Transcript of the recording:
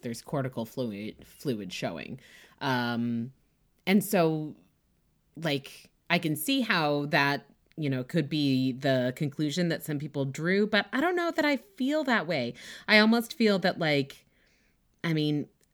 there's cortical fluid fluid showing um and so, like, I can see how that, you know, could be the conclusion that some people drew, but I don't know that I feel that way. I almost feel that, like, I mean,